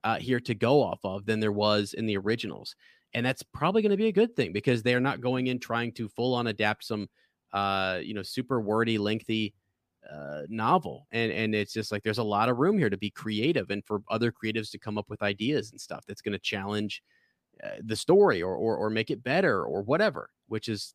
uh here to go off of than there was in the originals. And that's probably going to be a good thing because they're not going in trying to full-on adapt some, uh, you know, super wordy, lengthy uh, novel. And, and it's just like there's a lot of room here to be creative and for other creatives to come up with ideas and stuff that's going to challenge uh, the story or, or, or make it better or whatever, which is